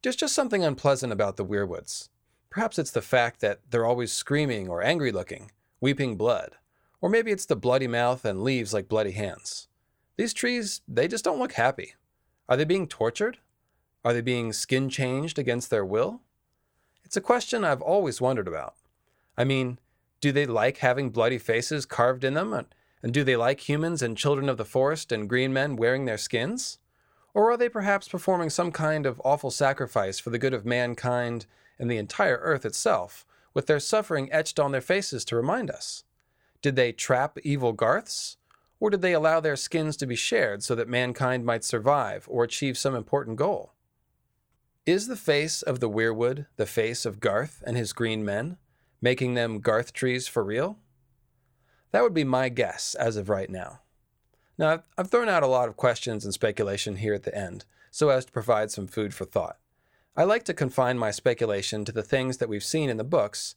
just something unpleasant about the Weirwoods. Perhaps it's the fact that they're always screaming or angry looking, weeping blood. Or maybe it's the bloody mouth and leaves like bloody hands. These trees, they just don't look happy. Are they being tortured? Are they being skin changed against their will? It's a question I've always wondered about. I mean, do they like having bloody faces carved in them? And do they like humans and children of the forest and green men wearing their skins? Or are they perhaps performing some kind of awful sacrifice for the good of mankind and the entire earth itself with their suffering etched on their faces to remind us? Did they trap evil Garths, or did they allow their skins to be shared so that mankind might survive or achieve some important goal? Is the face of the Weirwood the face of Garth and his green men, making them Garth trees for real? That would be my guess as of right now. Now, I've thrown out a lot of questions and speculation here at the end, so as to provide some food for thought. I like to confine my speculation to the things that we've seen in the books.